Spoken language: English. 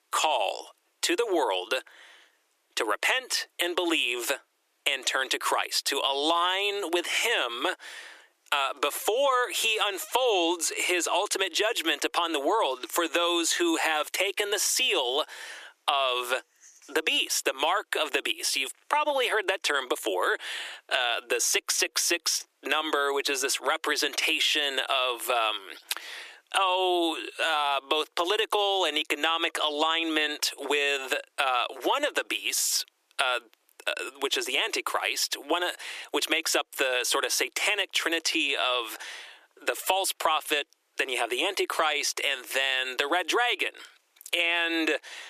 call. To the world to repent and believe and turn to Christ, to align with Him uh, before He unfolds His ultimate judgment upon the world for those who have taken the seal of the beast, the mark of the beast. You've probably heard that term before, uh, the 666 number, which is this representation of. Um, Oh, uh, both political and economic alignment with uh, one of the beasts, uh, uh, which is the Antichrist, one of, which makes up the sort of satanic trinity of the false prophet, then you have the Antichrist, and then the red dragon. And